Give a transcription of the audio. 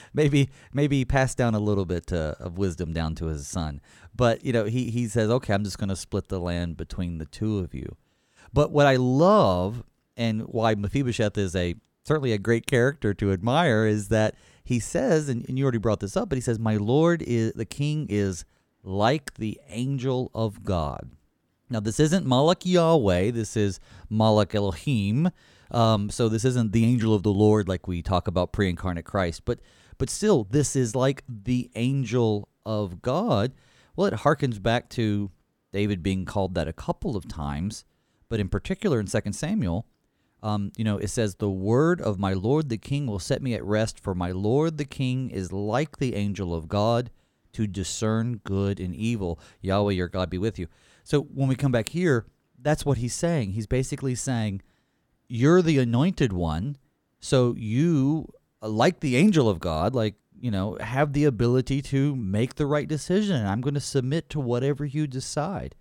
maybe maybe he passed down a little bit uh, of wisdom down to his son. But you know, he he says, "Okay, I'm just going to split the land between the two of you." But what I love. And why Mephibosheth is a certainly a great character to admire is that he says, and, and you already brought this up, but he says, "My Lord is the King is like the angel of God." Now this isn't Malak Yahweh. This is Malach Elohim. Um, so this isn't the angel of the Lord like we talk about pre-incarnate Christ. But but still, this is like the angel of God. Well, it harkens back to David being called that a couple of times, but in particular in Second Samuel. Um, you know, it says, the word of my Lord the King will set me at rest for my Lord the King is like the angel of God to discern good and evil. Yahweh, your God be with you. So when we come back here, that's what he's saying. He's basically saying, you're the anointed one, so you, like the angel of God, like you know, have the ability to make the right decision, and I'm going to submit to whatever you decide.